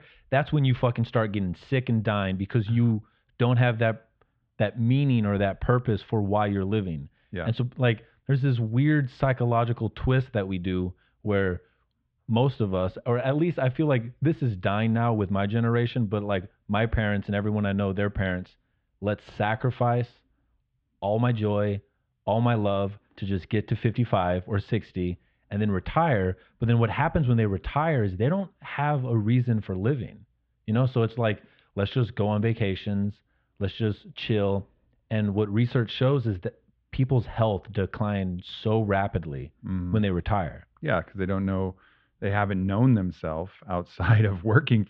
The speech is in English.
that's when you fucking start getting sick and dying because you don't have that that meaning or that purpose for why you're living. Yeah, and so like there's this weird psychological twist that we do where. Most of us, or at least I feel like this is dying now with my generation, but like my parents and everyone I know, their parents, let's sacrifice all my joy, all my love to just get to fifty five or sixty, and then retire. But then what happens when they retire is they don't have a reason for living, you know, so it's like let's just go on vacations, let's just chill. And what research shows is that people's health declined so rapidly mm-hmm. when they retire, yeah, because they don't know. They haven't known themselves outside of working